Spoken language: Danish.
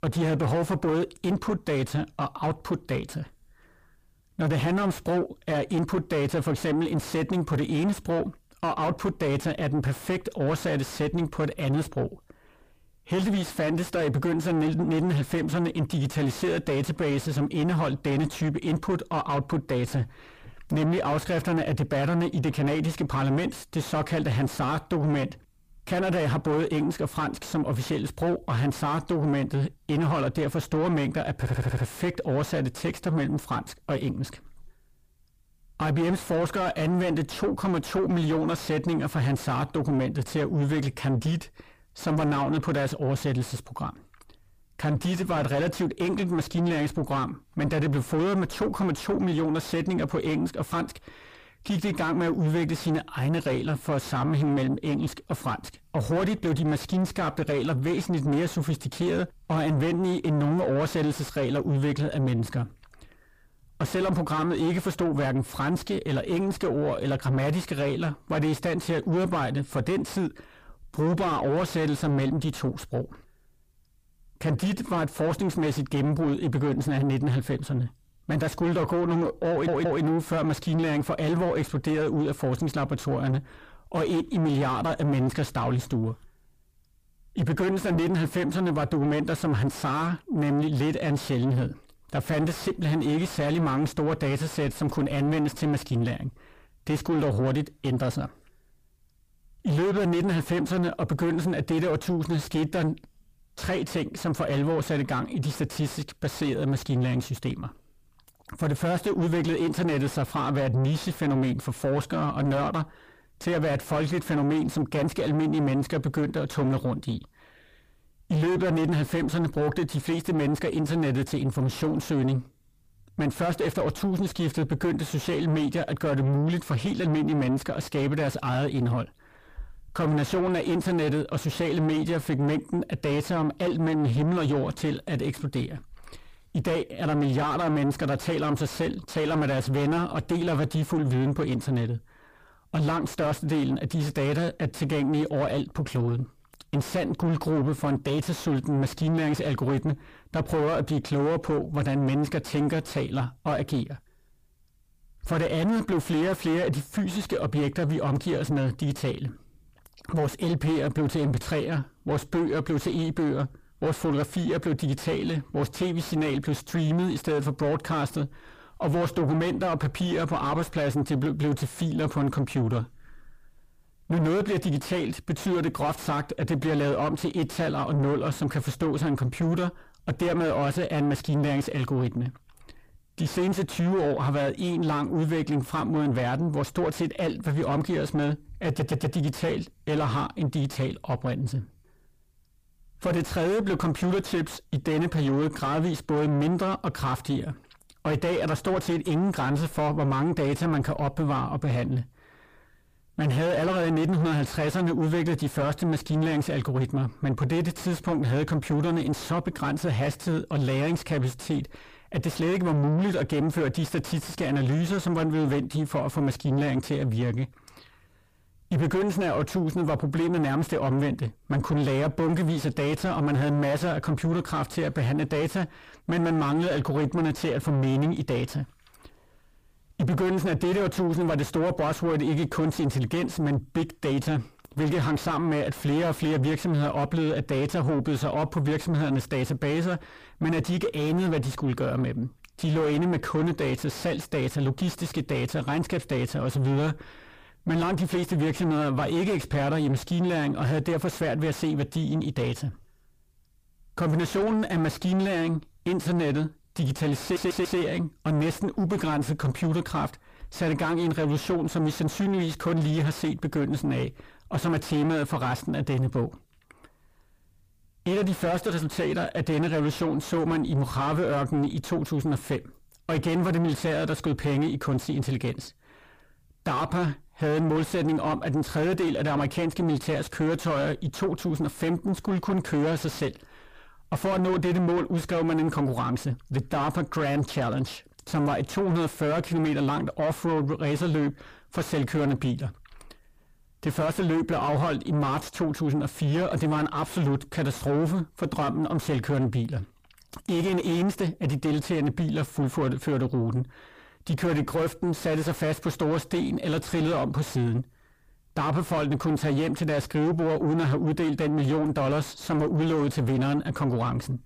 Og de havde behov for både input- data og output-data. Når det handler om sprog, er input-data f.eks. en sætning på det ene sprog og output-data er den perfekt oversatte sætning på et andet sprog. Heldigvis fandtes der i begyndelsen af 1990'erne en digitaliseret database, som indeholdt denne type input- og output-data, nemlig afskrifterne af debatterne i det kanadiske parlament, det såkaldte Hansard-dokument. Kanada har både engelsk og fransk som officielle sprog, og Hansard-dokumentet indeholder derfor store mængder af perfekt oversatte tekster mellem fransk og engelsk. IBM's forskere anvendte 2,2 millioner sætninger fra Hans dokumentet til at udvikle Candid, som var navnet på deres oversættelsesprogram. Candid var et relativt enkelt maskinlæringsprogram, men da det blev fodret med 2,2 millioner sætninger på engelsk og fransk, gik det i gang med at udvikle sine egne regler for at sammenhænge mellem engelsk og fransk. Og hurtigt blev de maskinskabte regler væsentligt mere sofistikerede og anvendelige end nogle oversættelsesregler udviklet af mennesker. Og selvom programmet ikke forstod hverken franske eller engelske ord eller grammatiske regler, var det i stand til at udarbejde for den tid brugbare oversættelser mellem de to sprog. Kandit var et forskningsmæssigt gennembrud i begyndelsen af 1990'erne. Men der skulle dog gå nogle år endnu, før maskinlæring for alvor eksploderede ud af forskningslaboratorierne og ind i milliarder af menneskers dagligstuer. I begyndelsen af 1990'erne var dokumenter, som han sa nemlig lidt af en sjældenhed. Der fandtes simpelthen ikke særlig mange store datasæt, som kunne anvendes til maskinlæring. Det skulle dog hurtigt ændre sig. I løbet af 1990'erne og begyndelsen af dette årtusinde skete der tre ting, som for alvor satte gang i de statistisk baserede maskinlæringssystemer. For det første udviklede internettet sig fra at være et nichefænomen for forskere og nørder til at være et folkeligt fænomen, som ganske almindelige mennesker begyndte at tumle rundt i. I løbet af 1990'erne brugte de fleste mennesker internettet til informationssøgning. Men først efter årtusindskiftet begyndte sociale medier at gøre det muligt for helt almindelige mennesker at skabe deres eget indhold. Kombinationen af internettet og sociale medier fik mængden af data om alt mellem himmel og jord til at eksplodere. I dag er der milliarder af mennesker, der taler om sig selv, taler med deres venner og deler værdifuld viden på internettet. Og langt størstedelen af disse data er tilgængelige overalt på kloden. En sand guldgruppe for en datasulten maskinlæringsalgoritme, der prøver at blive klogere på, hvordan mennesker tænker, taler og agerer. For det andet blev flere og flere af de fysiske objekter, vi omgiver os med, digitale. Vores LP'er blev til MP3'er, vores bøger blev til e-bøger, vores fotografier blev digitale, vores tv-signal blev streamet i stedet for broadcastet, og vores dokumenter og papirer på arbejdspladsen blev til filer på en computer. Når noget bliver digitalt, betyder det groft sagt, at det bliver lavet om til et og nuller, som kan forstås af en computer, og dermed også af en maskinlæringsalgoritme. De seneste 20 år har været en lang udvikling frem mod en verden, hvor stort set alt, hvad vi omgiver os med, er digitalt eller har en digital oprindelse. For det tredje blev computerchips i denne periode gradvist både mindre og kraftigere. Og i dag er der stort set ingen grænse for, hvor mange data man kan opbevare og behandle. Man havde allerede i 1950'erne udviklet de første maskinlæringsalgoritmer, men på dette tidspunkt havde computerne en så begrænset hastighed og læringskapacitet, at det slet ikke var muligt at gennemføre de statistiske analyser, som var nødvendige for at få maskinlæring til at virke. I begyndelsen af årtusindet var problemet nærmest det omvendte. Man kunne lære bunkevis af data, og man havde masser af computerkraft til at behandle data, men man manglede algoritmerne til at få mening i data. I begyndelsen af dette årtusinde var det store buzzword ikke kun til intelligens, men big data, hvilket hang sammen med, at flere og flere virksomheder oplevede, at data håbede sig op på virksomhedernes databaser, men at de ikke anede, hvad de skulle gøre med dem. De lå inde med kundedata, salgsdata, logistiske data, regnskabsdata osv. Men langt de fleste virksomheder var ikke eksperter i maskinlæring og havde derfor svært ved at se værdien i data. Kombinationen af maskinlæring, internettet, digitalisering og næsten ubegrænset computerkraft satte gang i en revolution, som vi sandsynligvis kun lige har set begyndelsen af, og som er temaet for resten af denne bog. Et af de første resultater af denne revolution så man i Mojave-ørkenen i 2005, og igen var det militæret, der skød penge i kunstig intelligens. DARPA havde en målsætning om, at en tredjedel af det amerikanske militærs køretøjer i 2015 skulle kunne køre af sig selv, og for at nå dette mål udskrev man en konkurrence The DARPA Grand Challenge, som var et 240 km langt offroad racerløb for selvkørende biler. Det første løb blev afholdt i marts 2004, og det var en absolut katastrofe for drømmen om selvkørende biler. Ikke en eneste af de deltagende biler fuldførte ruten. De kørte i grøften, satte sig fast på store sten eller trillede om på siden. Darpefolkene kunne tage hjem til deres skrivebord, uden at have uddelt den million dollars, som var udlået til vinderen af konkurrencen.